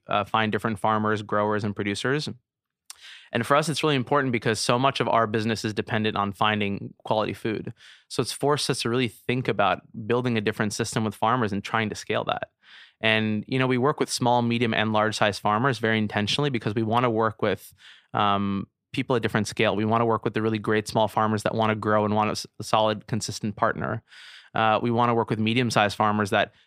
uh, find different farmers, growers, and producers. And for us, it's really important because so much of our business is dependent on finding quality food. So it's forced us to really think about building a different system with farmers and trying to scale that. And you know we work with small, medium, and large-sized farmers very intentionally because we want to work with. Um, people at different scale. We want to work with the really great small farmers that want to grow and want a solid, consistent partner. Uh, we want to work with medium-sized farmers that